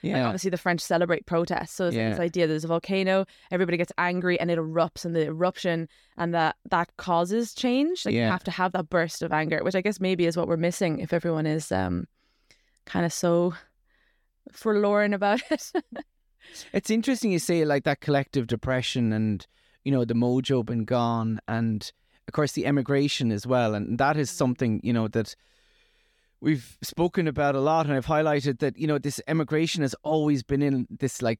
Yeah. Like obviously, the French celebrate protests. So yeah. this idea, that there's a volcano. Everybody gets angry and it erupts, and the eruption and that that causes change. Like yeah. you have to have that burst of anger, which I guess maybe is what we're missing if everyone is um kind of so forlorn about it. it's interesting you say, like that collective depression, and you know the mojo been gone, and of course the emigration as well, and that is something you know that we've spoken about a lot and i've highlighted that you know this emigration has always been in this